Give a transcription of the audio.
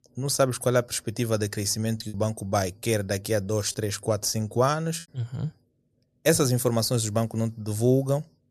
não sabes qual é a perspectiva de crescimento que o Banco BAE quer daqui a 2, 3, 4, 5 anos. Uhum. Essas informações os bancos não te divulgam